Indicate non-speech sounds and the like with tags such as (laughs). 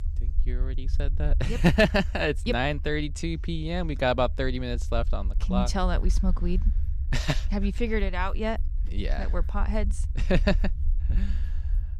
think you already said that. Yep. (laughs) it's yep. nine thirty-two p.m. We got about thirty minutes left on the Can clock. Can tell that we smoke weed. (laughs) Have you figured it out yet? Yeah. That we're potheads.